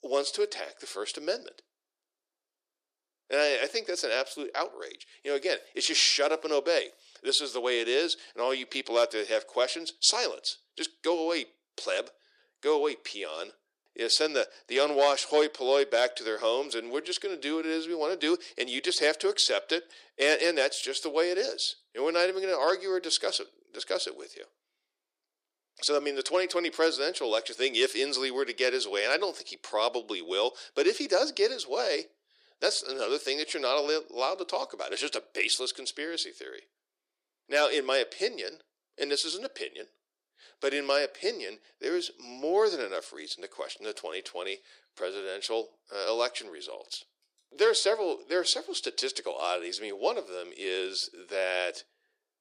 wants to attack the First Amendment. And I, I think that's an absolute outrage. You know, again, it's just shut up and obey. This is the way it is. And all you people out there that have questions, silence. Just go away, pleb. Go away, peon. You know, send the, the unwashed hoy polloi back to their homes, and we're just going to do what it is we want to do, and you just have to accept it. And and that's just the way it is. And you know, we're not even going to argue or discuss it, discuss it with you so i mean the 2020 presidential election thing if inslee were to get his way and i don't think he probably will but if he does get his way that's another thing that you're not allowed to talk about it's just a baseless conspiracy theory now in my opinion and this is an opinion but in my opinion there is more than enough reason to question the 2020 presidential uh, election results there are several there are several statistical oddities i mean one of them is that